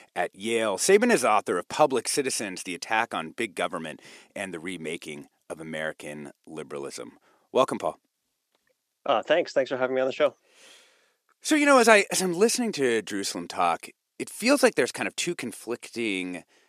at Yale. Sabin is the author of Public Citizens: The Attack on Big Government and the Remaking of American Liberalism. Welcome, Paul uh, thanks, thanks for having me on the show so you know as i as I'm listening to Jerusalem talk. It feels like there's kind of two conflicting uh,